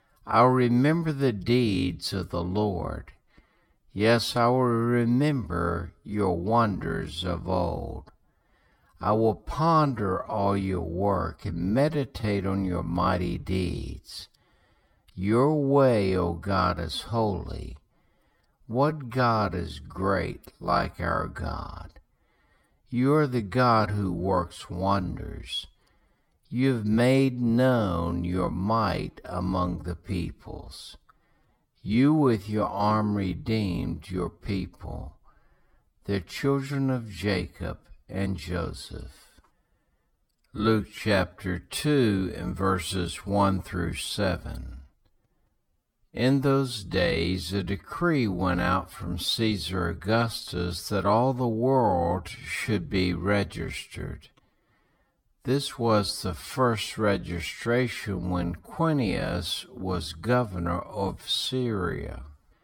I will remember the deeds of the Lord. Yes, I will remember your wonders of old. I will ponder all your work and meditate on your mighty deeds. Your way, O God, is holy. What God is great like our God? You are the God who works wonders. You have made known your might among the peoples. You with your arm redeemed your people, the children of Jacob and Joseph. Luke chapter 2 and verses 1 through 7. In those days a decree went out from Caesar Augustus that all the world should be registered. This was the first registration when Quinius was governor of Syria.